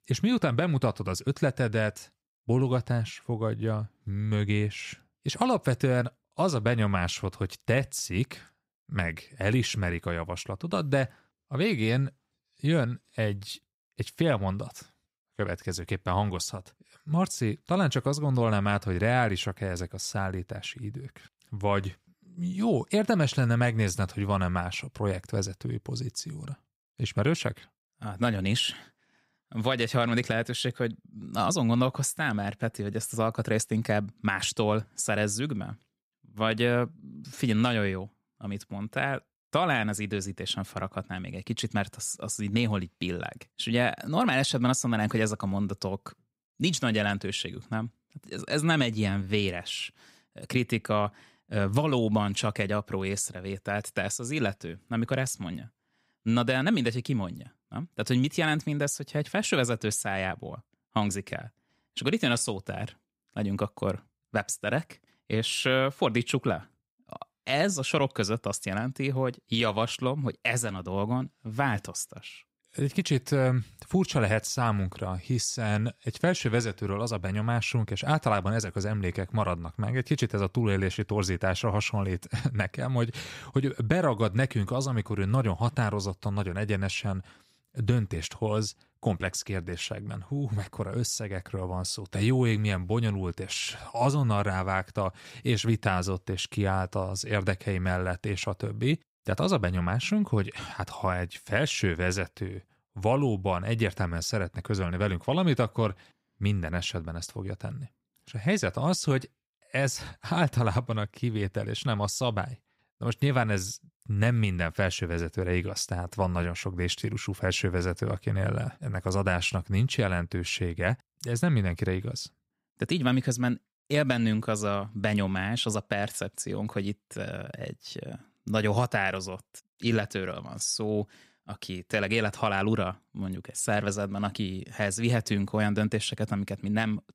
és miután bemutatod az ötletedet, bologatás fogadja, mögés, és alapvetően az a benyomásod, hogy tetszik, meg elismerik a javaslatodat, de a végén jön egy egy félmondat. A következőképpen hangozhat: Marci, talán csak azt gondolnám át, hogy reálisak-e ezek a szállítási idők. Vagy jó, érdemes lenne megnézned, hogy van-e más a projekt vezetői pozícióra. Ismerősek? Hát nagyon is. Vagy egy harmadik lehetőség, hogy na, azon gondolkoztál már, Peti, hogy ezt az alkatrészt inkább mástól szerezzük, be. vagy figyelj, nagyon jó, amit mondtál. Talán az időzítésen faraghatnál még egy kicsit, mert az, az így néhol így pillág. És ugye normál esetben azt mondanánk, hogy ezek a mondatok, nincs nagy jelentőségük, nem? Ez, ez nem egy ilyen véres kritika valóban csak egy apró észrevételt tesz az illető, amikor ezt mondja. Na de nem mindegy, hogy ki mondja. Nem? Tehát, hogy mit jelent mindez, hogyha egy felsővezető szájából hangzik el. És akkor itt jön a szótár, legyünk akkor websterek, és uh, fordítsuk le. Ez a sorok között azt jelenti, hogy javaslom, hogy ezen a dolgon változtass. Egy kicsit furcsa lehet számunkra, hiszen egy felső vezetőről az a benyomásunk, és általában ezek az emlékek maradnak meg. Egy kicsit ez a túlélési torzításra hasonlít nekem, hogy, hogy beragad nekünk az, amikor ő nagyon határozottan, nagyon egyenesen döntést hoz komplex kérdésekben. Hú, mekkora összegekről van szó, te jó ég, milyen bonyolult, és azonnal rávágta, és vitázott, és kiállt az érdekei mellett, és a többi. Tehát az a benyomásunk, hogy hát ha egy felső vezető valóban egyértelműen szeretne közölni velünk valamit, akkor minden esetben ezt fogja tenni. És a helyzet az, hogy ez általában a kivétel, és nem a szabály. De most nyilván ez nem minden felsővezetőre igaz, tehát van nagyon sok déstílusú felsővezető, akinél ennek az adásnak nincs jelentősége, de ez nem mindenkire igaz. Tehát így van, miközben él bennünk az a benyomás, az a percepciónk, hogy itt egy nagyon határozott illetőről van szó, aki tényleg élethalál ura, mondjuk egy szervezetben, akihez vihetünk olyan döntéseket, amiket mi nem